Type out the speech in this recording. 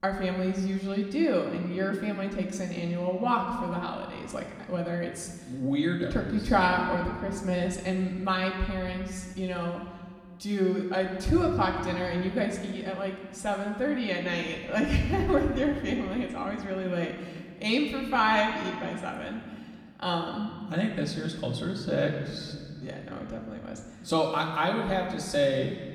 our families usually do. And your family takes an annual walk for the holidays. Like whether it's weird turkey trot or the Christmas and my parents, you know, do a two o'clock dinner, and you guys eat at like seven thirty at night, like with your family. It's always really late. Aim for five, eat by seven. Um, I think this year's closer to six. Yeah, no, it definitely was. So I, I would have to say.